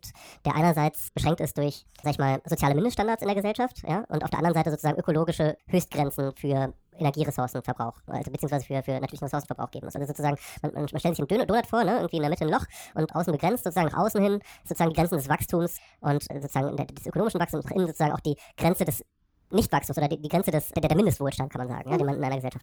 der einerseits beschränkt ist durch sage ich mal soziale Mindeststandards in der Gesellschaft ja und auf der anderen Seite sozusagen ökologische Höchstgrenzen für Energieressourcenverbrauch also beziehungsweise für, für natürlichen Ressourcenverbrauch geben muss also sozusagen man, man, man stellt sich einen Donut vor ne? irgendwie in der Mitte ein Loch und außen begrenzt sozusagen nach außen hin sozusagen die Grenzen des Wachstums und sozusagen des ökonomischen Wachstums und nach innen sozusagen auch die Grenze des Nichtwachstums oder die, die Grenze des, der, der Mindestwohlstand kann man sagen, ja, mhm. den man in einer